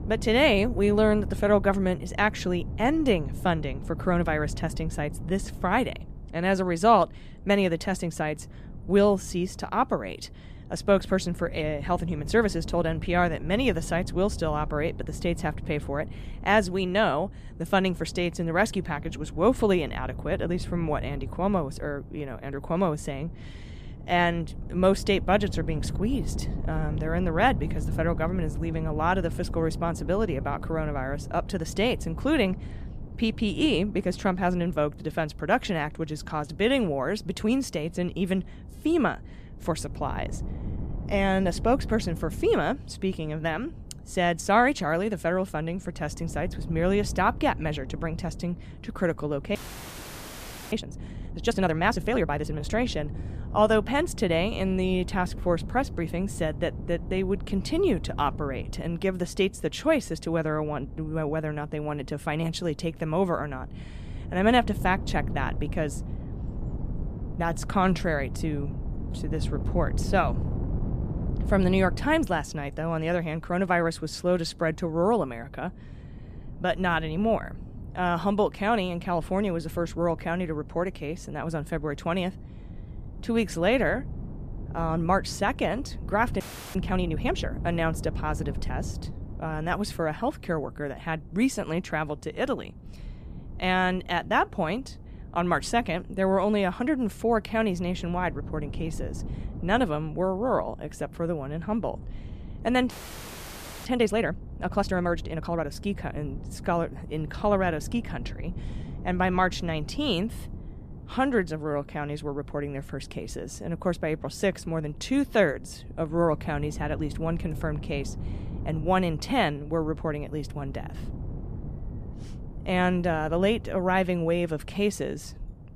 But today we learned that the federal government is actually ending funding for coronavirus testing sites this Friday. And as a result, many of the testing sites will cease to operate. A spokesperson for uh, Health and Human Services told NPR that many of the sites will still operate, but the states have to pay for it. As we know, the funding for states in the rescue package was woefully inadequate, at least from what Andy Cuomo was, or you know Andrew Cuomo was saying. And most state budgets are being squeezed. Um, they're in the red because the federal government is leaving a lot of the fiscal responsibility about coronavirus up to the states, including PPE, because Trump hasn't invoked the Defense Production Act, which has caused bidding wars between states and even FEMA for supplies. And a spokesperson for FEMA, speaking of them, said, "Sorry, Charlie, the federal funding for testing sites was merely a stopgap measure to bring testing to critical locations. It's just another massive failure by this administration, although Pence today in the task force press briefing said that, that they would continue to operate and give the states the choice as to whether or want, whether or not they wanted to financially take them over or not. And I'm going to have to fact check that because that's contrary to to this report so. From the New York Times last night, though, on the other hand, coronavirus was slow to spread to rural America, but not anymore. Uh, Humboldt County in California was the first rural county to report a case, and that was on February 20th. Two weeks later, on March 2nd, Grafton County, New Hampshire announced a positive test, uh, and that was for a healthcare worker that had recently traveled to Italy. And at that point, on March 2nd, there were only 104 counties nationwide reporting cases. None of them were rural, except for the one in Humboldt. And then 10 days later, a cluster emerged in, a Colorado, ski co- in, scholar- in Colorado ski country. And by March 19th, hundreds of rural counties were reporting their first cases. And of course, by April 6th, more than two thirds of rural counties had at least one confirmed case, and one in 10 were reporting at least one death. And uh, the late arriving wave of cases